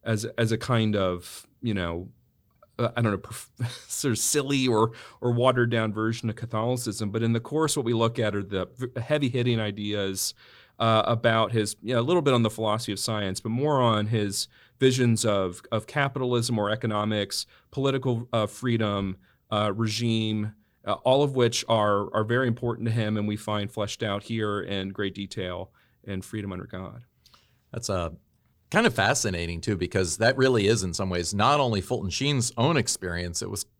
as as a kind of you know I don't know, sort of silly or or watered down version of Catholicism. But in the course, what we look at are the heavy hitting ideas uh, about his, you know, a little bit on the philosophy of science, but more on his visions of of capitalism or economics, political uh, freedom, uh, regime, uh, all of which are, are very important to him and we find fleshed out here in great detail in Freedom Under God. That's a uh- Kind of fascinating too, because that really is, in some ways, not only Fulton Sheen's own experience. It was